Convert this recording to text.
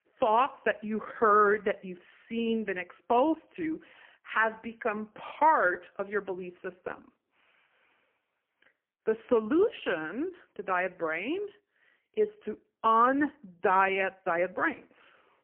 thoughts that you heard, that you've seen, been exposed to, have become part of your belief system. The solution to diet brain is to undiet diet brain.